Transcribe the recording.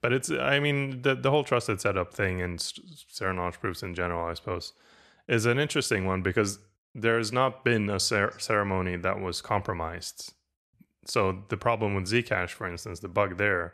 But it's, I mean, the the whole trusted setup thing and zero knowledge proofs in general, I suppose, is an interesting one because there has not been a cer- ceremony that was compromised. so the problem with zcash, for instance, the bug there,